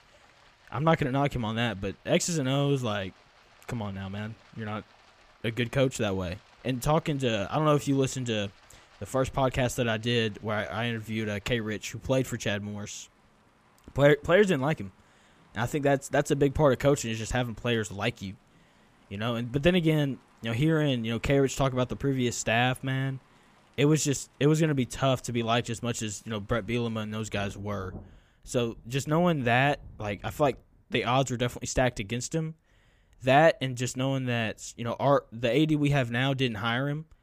I'm not going to knock him on that, but X's and O's, like, come on now, man, you're not a good coach that way. And talking to, I don't know if you listened to the first podcast that I did where I interviewed uh, K Rich, who played for Chad Morris. Players didn't like him, and I think that's that's a big part of coaching is just having players like you. You know, and but then again, you know, hearing you know K Rich talk about the previous staff, man. It was just it was going to be tough to be liked as much as you know Brett Bielema and those guys were, so just knowing that like I feel like the odds were definitely stacked against him, that and just knowing that you know our the AD we have now didn't hire him,